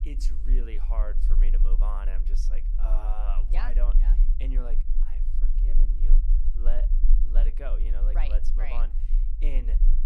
it's really hard for me to move on i'm just like uh yeah. why don't yeah. and you're like i've forgiven you let let it go you know like right. let's move right. on and